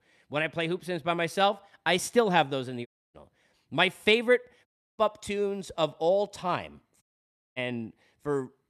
When I play hoops by myself, I still have those in the arsenal. My favorite pump-up tunes of all time for and for.